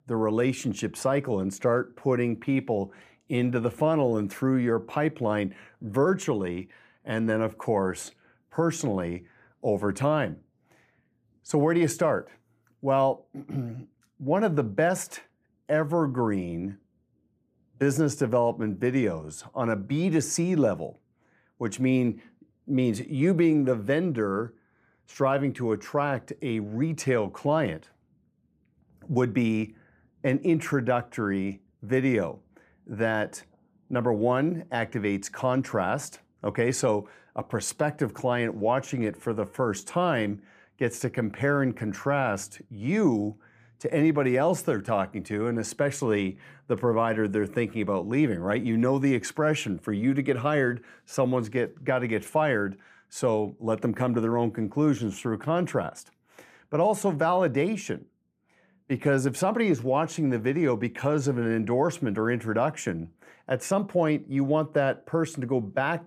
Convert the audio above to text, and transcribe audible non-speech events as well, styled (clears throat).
the relationship cycle and start putting people into the funnel and through your pipeline virtually, and then, of course, personally over time. So, where do you start? Well, (clears throat) one of the best evergreen business development videos on a B2C level, which mean, means you being the vendor striving to attract a retail client. Would be an introductory video that number one activates contrast. Okay, so a prospective client watching it for the first time gets to compare and contrast you to anybody else they're talking to, and especially the provider they're thinking about leaving, right? You know the expression for you to get hired, someone's get, got to get fired. So let them come to their own conclusions through contrast, but also validation. Because if somebody is watching the video because of an endorsement or introduction, at some point you want that person to go back